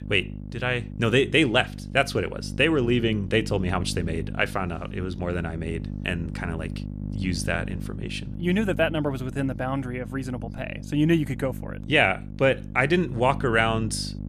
Wait, did I No, they they left. That's what it was. They were leaving. They told me how much they made. I found out it was more than I made and kind of like Use that information. You knew that that number was within the boundary of reasonable pay, so you knew you could go for it. Yeah, but I didn't walk around